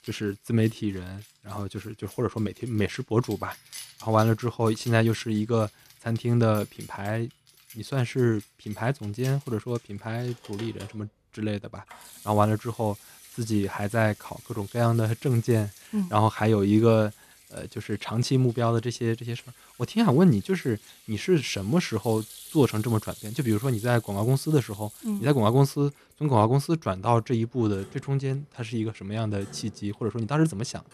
就是自媒体人，然后就是就或者说每天美食博主吧，然后完了之后，现在又是一个餐厅的品牌，你算是品牌总监，或者说品牌主力人什么？之类的吧，然后完了之后，自己还在考各种各样的证件，嗯、然后还有一个呃，就是长期目标的这些这些事我挺想问你，就是你是什么时候做成这么转变？就比如说你在广告公司的时候，嗯、你在广告公司，从广告公司转到这一步的这中间，它是一个什么样的契机？或者说你当时怎么想